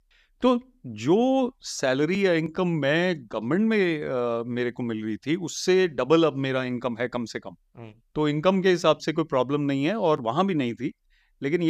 तो जो सैलरी या इनकम मैं गवर्नमेंट में आ, मेरे को मिल रही थी उससे डबल अब मेरा इनकम है कम से कम mm. तो इनकम के हिसाब से कोई प्रॉब्लम नहीं है और वहां भी नहीं थी लेकिन